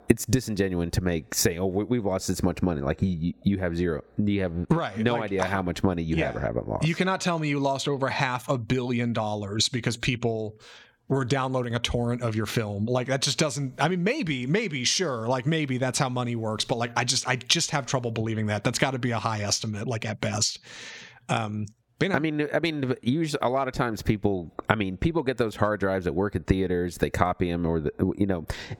It's disingenuous to make say, "Oh, we've lost this much money." Like, you, you have zero. You have right no like, idea how much money you ever yeah. have or haven't lost. You cannot tell me you lost over half a billion dollars because people. We're downloading a torrent of your film, like that just doesn't. I mean, maybe, maybe, sure, like maybe that's how money works, but like I just, I just have trouble believing that. That's got to be a high estimate, like at best. Um but you know. I mean, I mean, usually a lot of times people, I mean, people get those hard drives that work at theaters, they copy them, or the, you know,